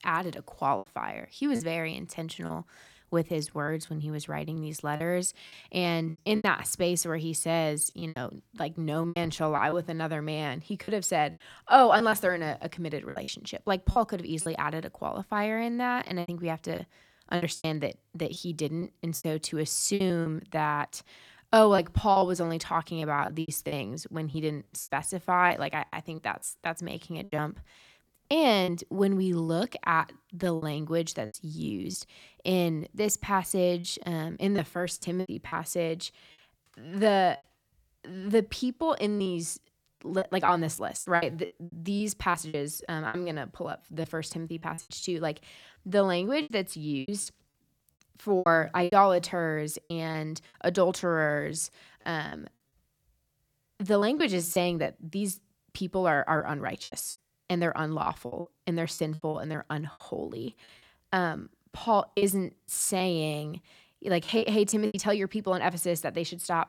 added a qualifier. He was very intentional with his words when he was writing these letters. And in that space where he says, you know, like no man shall lie with another man, he could have said, Oh, unless they're in a, a committed relationship. Like Paul could have easily added a qualifier in that. And I think we have to Understand that that he didn't, and so to assume that, oh, like Paul was only talking about these things when he didn't specify. Like I, I think that's that's making a jump. And when we look at the language that's used in this passage, um, in the First Timothy passage, the the people in these. Li- like on this list, right? Th- these passages, um, I'm going to pull up the 1st Timothy passage too. Like the language that's used for idolaters and adulterers, um, the language is saying that these people are, are unrighteous and they're unlawful and they're sinful and they're unholy. Um, Paul isn't saying. Like, hey, hey, Timothy, tell your people in Ephesus that they should stop